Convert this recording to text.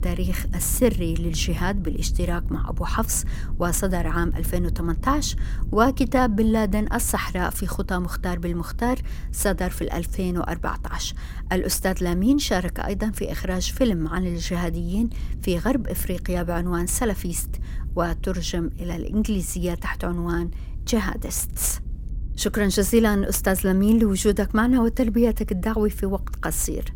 السري للجهاد بالاشتراك مع أبو حفص وصدر عام 2018 وكتاب بلادن الصحراء في خطى مختار بالمختار صدر في 2014 الأستاذ لامين شارك أيضا في إخراج فيلم عن الجهاديين في غرب إفريقيا بعنوان سلفيست وترجم إلى الإنجليزية تحت عنوان جهدست. شكرا جزيلا استاذ لمين لوجودك معنا وتلبيتك الدعوه في وقت قصير